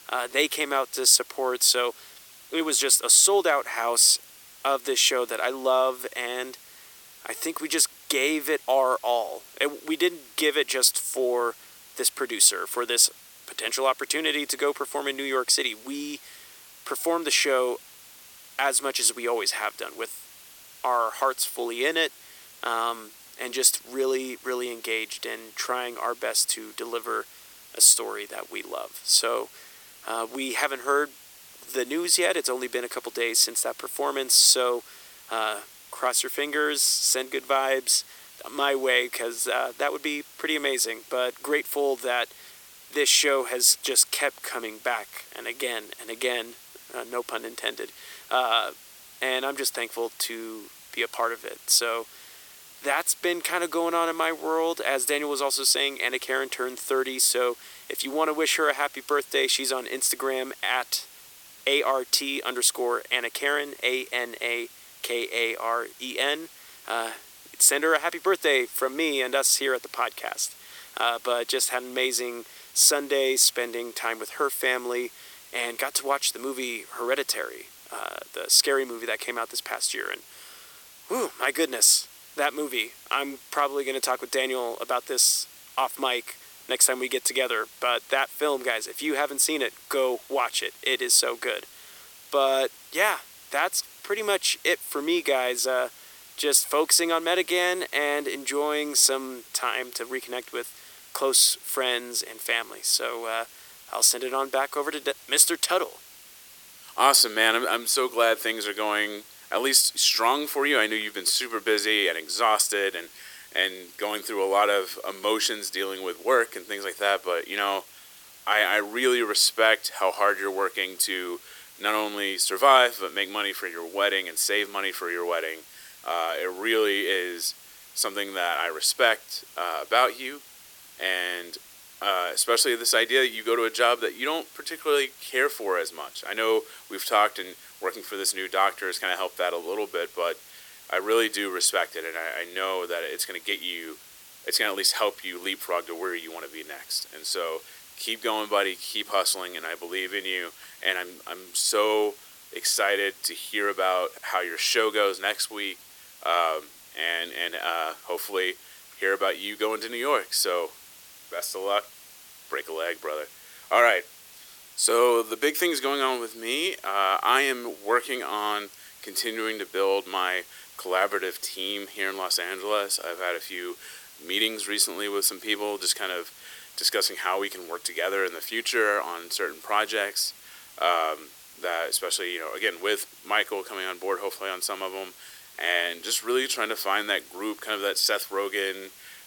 Uh, they came out to support. So it was just a sold out house of this show that I love. And I think we just gave it our all. It, we didn't give it just for this producer, for this potential opportunity to go perform in New York City. We performed the show as much as we always have done with our hearts fully in it. Um, and just really, really engaged in trying our best to deliver a story that we love. So uh, we haven't heard the news yet. It's only been a couple days since that performance. So uh, cross your fingers, send good vibes my way, because uh, that would be pretty amazing. But grateful that this show has just kept coming back and again and again. Uh, no pun intended. Uh, and I'm just thankful to be a part of it. So. That's been kind of going on in my world. As Daniel was also saying, Anna Karen turned 30. So if you want to wish her a happy birthday, she's on Instagram at ART underscore Anna Karen, A N A K A R E N. Send her a happy birthday from me and us here at the podcast. Uh, but just had an amazing Sunday spending time with her family and got to watch the movie Hereditary, uh, the scary movie that came out this past year. And, whoo, my goodness. That movie. I'm probably going to talk with Daniel about this off mic next time we get together. But that film, guys, if you haven't seen it, go watch it. It is so good. But yeah, that's pretty much it for me, guys. Uh, just focusing on Met again and enjoying some time to reconnect with close friends and family. So uh, I'll send it on back over to De- Mr. Tuttle awesome man I'm, I'm so glad things are going at least strong for you i know you've been super busy and exhausted and and going through a lot of emotions dealing with work and things like that but you know i i really respect how hard you're working to not only survive but make money for your wedding and save money for your wedding uh, it really is something that i respect uh, about you and uh, especially this idea that you go to a job that you don't particularly care for as much. I know we've talked and working for this new doctor has kind of helped that a little bit, but I really do respect it and I, I know that it's gonna get you it's gonna at least help you leapfrog to where you want to be next. And so keep going, buddy, keep hustling and I believe in you. and I'm I'm so excited to hear about how your show goes next week um, and and uh, hopefully hear about you going to New York. So best of luck break a leg brother all right so the big things going on with me uh, I am working on continuing to build my collaborative team here in Los Angeles I've had a few meetings recently with some people just kind of discussing how we can work together in the future on certain projects um, that especially you know again with Michael coming on board hopefully on some of them and just really trying to find that group kind of that Seth Rogan,